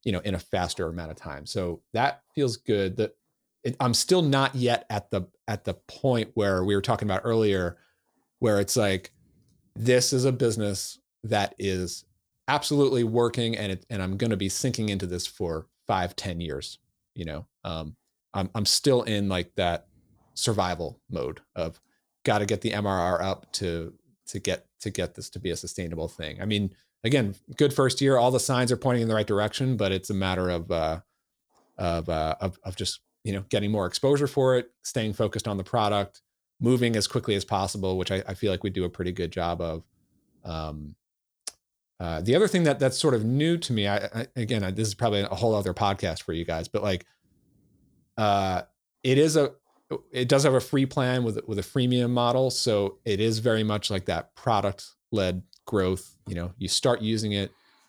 you know in a faster amount of time so that feels good that i'm still not yet at the at the point where we were talking about earlier where it's like this is a business that is absolutely working and it, and i'm gonna be sinking into this for five, 10 years you know um i'm, I'm still in like that survival mode of Got to get the MRR up to to get to get this to be a sustainable thing. I mean, again, good first year. All the signs are pointing in the right direction, but it's a matter of uh, of, uh, of of just you know getting more exposure for it, staying focused on the product, moving as quickly as possible. Which I, I feel like we do a pretty good job of. Um, uh, the other thing that that's sort of new to me. I, I again, I, this is probably a whole other podcast for you guys, but like, uh, it is a. It does have a free plan with, with a freemium model. So it is very much like that product led growth. You know, you start using it,